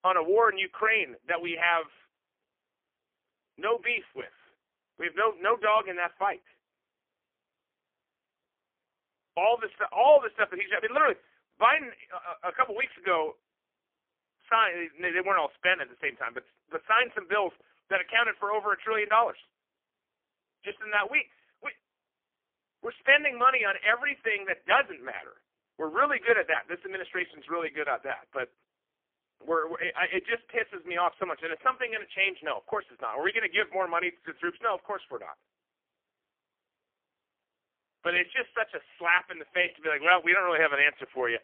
on a war in Ukraine that we have no beef with. We have no no dog in that fight. All the this, all this stuff that he's, I mean, literally biden a couple weeks ago signed they weren't all spent at the same time but, but signed some bills that accounted for over a trillion dollars just in that week we, we're spending money on everything that doesn't matter we're really good at that this administration's really good at that but we're, we're it, I, it just pisses me off so much and is something going to change no of course it's not are we going to give more money to the troops no of course we're not but it's just such a slap in the face to be like, well, we don't really have an answer for you.